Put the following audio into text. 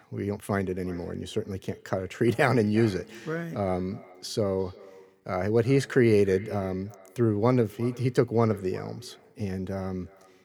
We don't find it anymore, and you certainly can't cut a tree down and use it. Right. Um, so, uh, what he's created. Um, through one of he he took one of the elms and um,